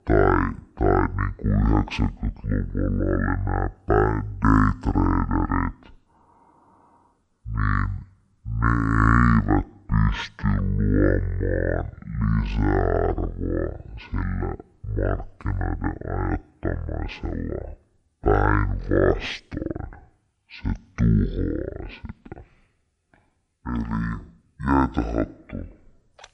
tai, tai niin kuin 90-luvulla oli nämä daytraderit, niin ne eivät pysty luomaan lisäarvoa sillä markkinoiden ajattamaisella päinvastoin. Se tuhoaa sitä. Eli jäitä hattuun.